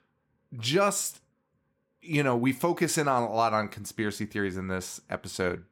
just, you know, we focus in on a lot on conspiracy theories in this episode,